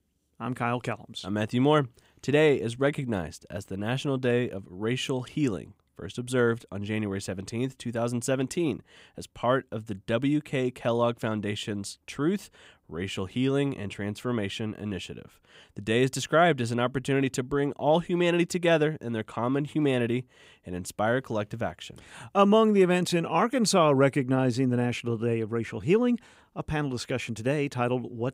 I'm Kyle Kellums. I'm Matthew Moore. Today is recognized as the National Day of Racial Healing first observed on january 17 2017 as part of the w.k kellogg foundation's truth racial healing and transformation initiative the day is described as an opportunity to bring all humanity together in their common humanity and inspire collective action among the events in arkansas recognizing the national day of racial healing a panel discussion today titled